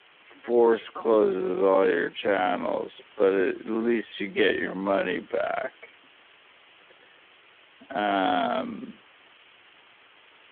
force closes all your channels, but at least you get your money back. Um,